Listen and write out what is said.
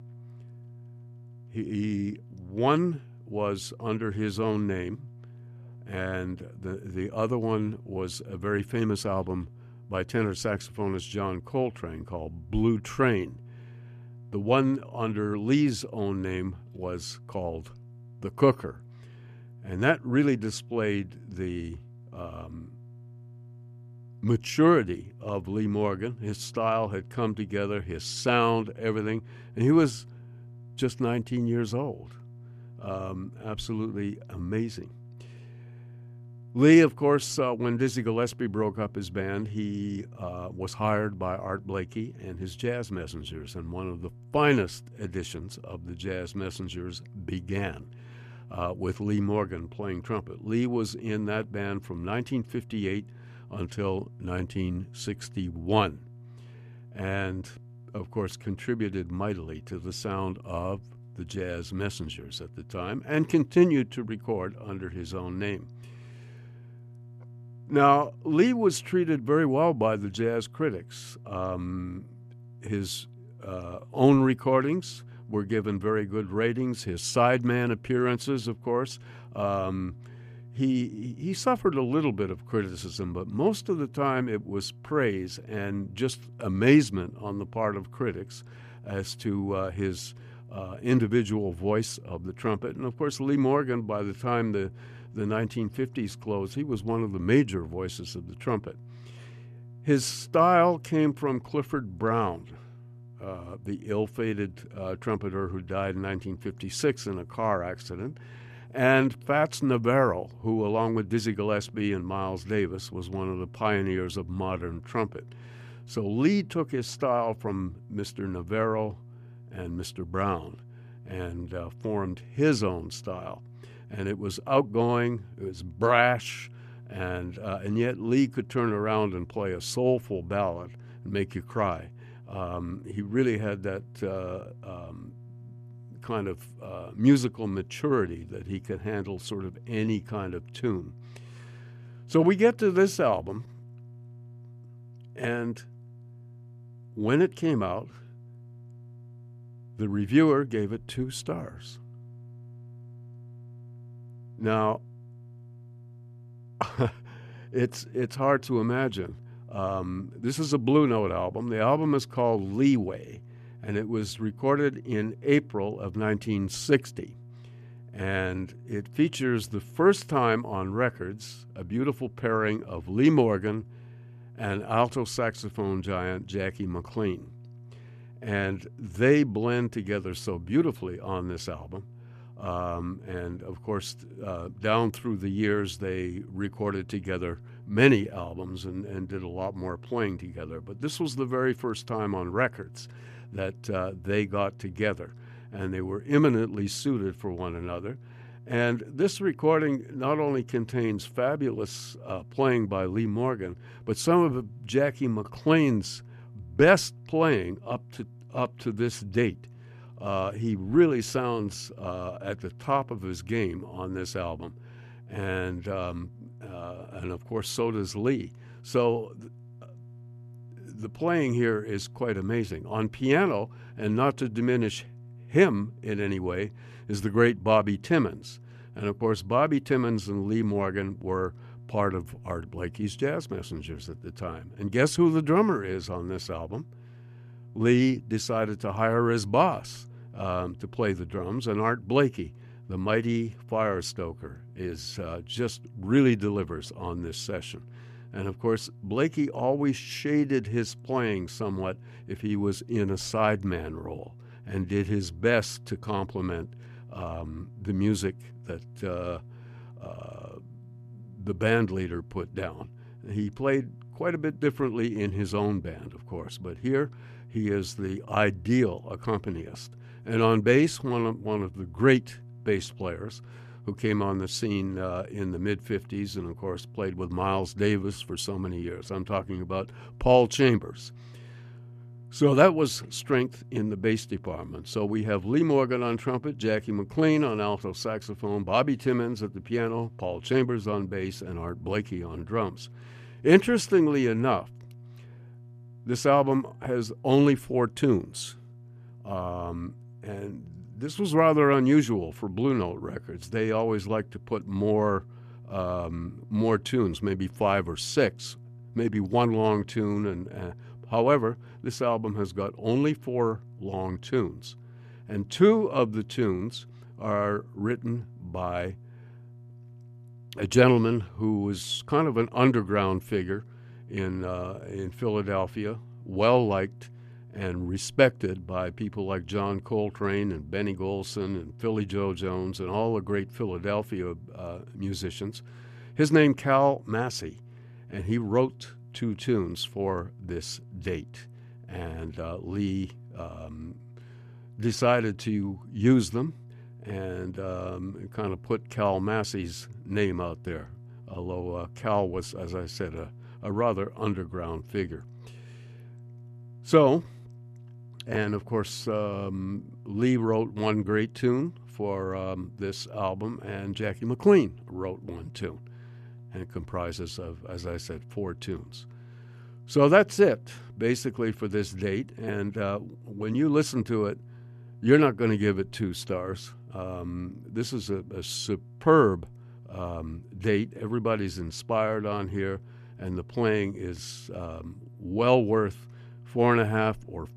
He, he, one was under his own name. And the, the other one was a very famous album by tenor saxophonist John Coltrane called Blue Train. The one under Lee's own name was called The Cooker. And that really displayed the um, maturity of Lee Morgan. His style had come together, his sound, everything. And he was just 19 years old. Um, absolutely amazing. Lee, of course, uh, when Dizzy Gillespie broke up his band, he uh, was hired by Art Blakey and his Jazz Messengers, and one of the finest editions of the Jazz Messengers began uh, with Lee Morgan playing trumpet. Lee was in that band from 1958 until 1961, and of course contributed mightily to the sound of the Jazz Messengers at the time, and continued to record under his own name. Now, Lee was treated very well by the jazz critics. Um, his uh, own recordings were given very good ratings. his sideman appearances, of course um, he he suffered a little bit of criticism, but most of the time it was praise and just amazement on the part of critics as to uh, his uh, individual voice of the trumpet and of course, Lee Morgan, by the time the the 1950s closed he was one of the major voices of the trumpet. his style came from clifford brown uh, the ill-fated uh, trumpeter who died in 1956 in a car accident and fats navarro who along with dizzy gillespie and miles davis was one of the pioneers of modern trumpet so lee took his style from mr navarro and mr brown and uh, formed his own style. And it was outgoing, it was brash, and, uh, and yet Lee could turn around and play a soulful ballad and make you cry. Um, he really had that uh, um, kind of uh, musical maturity that he could handle sort of any kind of tune. So we get to this album, and when it came out, the reviewer gave it two stars. Now, it's, it's hard to imagine. Um, this is a blue note album. The album is called Leeway, and it was recorded in April of 1960. And it features the first time on records a beautiful pairing of Lee Morgan and alto saxophone giant Jackie McLean. And they blend together so beautifully on this album. Um, and of course, uh, down through the years, they recorded together many albums and, and did a lot more playing together. But this was the very first time on records that uh, they got together, and they were eminently suited for one another. And this recording not only contains fabulous uh, playing by Lee Morgan, but some of Jackie McLean's best playing up to, up to this date. Uh, he really sounds uh, at the top of his game on this album, and um, uh, and of course so does Lee. So th- the playing here is quite amazing on piano, and not to diminish him in any way, is the great Bobby Timmons. And of course, Bobby Timmons and Lee Morgan were part of Art Blakey's Jazz Messengers at the time. And guess who the drummer is on this album? Lee decided to hire his boss. Um, to play the drums. and art blakey, the mighty fire stoker, is, uh, just really delivers on this session. and of course, blakey always shaded his playing somewhat if he was in a sideman role and did his best to complement um, the music that uh, uh, the band leader put down. he played quite a bit differently in his own band, of course, but here he is the ideal accompanist. And on bass, one of, one of the great bass players who came on the scene uh, in the mid 50s and, of course, played with Miles Davis for so many years. I'm talking about Paul Chambers. So that was strength in the bass department. So we have Lee Morgan on trumpet, Jackie McLean on alto saxophone, Bobby Timmons at the piano, Paul Chambers on bass, and Art Blakey on drums. Interestingly enough, this album has only four tunes. Um, and this was rather unusual for Blue Note Records. They always like to put more, um, more tunes, maybe five or six, maybe one long tune. And uh, however, this album has got only four long tunes. And two of the tunes are written by a gentleman who was kind of an underground figure in, uh, in Philadelphia, well-liked and respected by people like John Coltrane and Benny Golson and Philly Joe Jones and all the great Philadelphia uh, musicians, his name, Cal Massey. And he wrote two tunes for this date. And uh, Lee um, decided to use them and um, kind of put Cal Massey's name out there, although uh, Cal was, as I said, a, a rather underground figure. So and of course um, lee wrote one great tune for um, this album and jackie mclean wrote one tune and it comprises of as i said four tunes so that's it basically for this date and uh, when you listen to it you're not going to give it two stars um, this is a, a superb um, date everybody's inspired on here and the playing is um, well worth four and a half, or